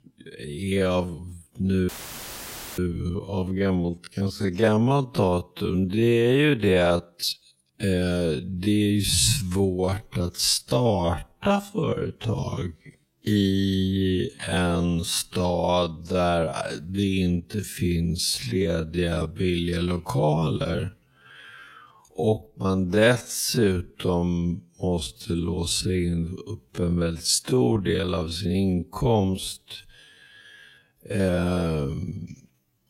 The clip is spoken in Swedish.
är av nu av ganska gammalt datum, det är ju det att eh, det är svårt att starta företag i en stad där det inte finns lediga billiga lokaler och man dessutom måste låsa in upp en väldigt stor del av sin inkomst.